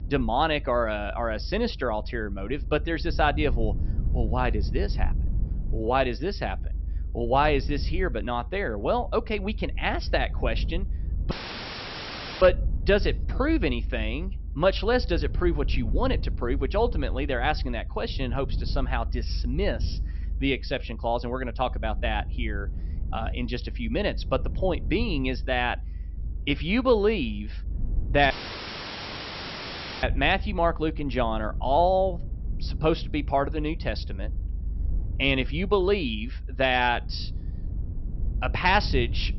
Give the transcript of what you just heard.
demonic or a or a sinister ulterior motive, but there's this idea of well, well why does this happen? Well, why does this happen? Well, why is this here but not there? Well, okay, we can ask that question, but does it prove anything? Much less does it prove what you want it to prove? Which ultimately they're asking that question in hopes to somehow dismiss the exception clause, and we're going to talk about that here. Uh, in just a few minutes but the point being is that if you believe that matthew mark luke and john are all supposed to be part of the new testament and if you believe that a passage